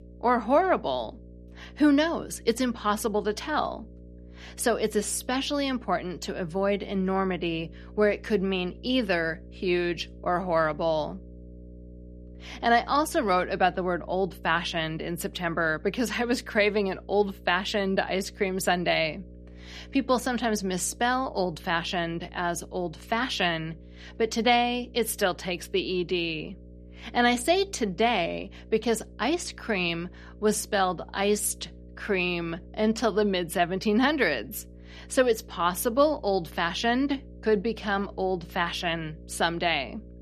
or horrible? Who knows? It's impossible to tell. So it's especially important to avoid enormity where it could mean either huge or horrible. And I also wrote about the word old fashioned in September because I was craving an old fashioned ice cream sundae. People sometimes misspell "old-fashioned" as "old fashion," but today it still takes the ed. And I say today because ice cream was spelled "iced cream" until the mid 1700s. So it's possible "old-fashioned" could become "old-fashioned" someday.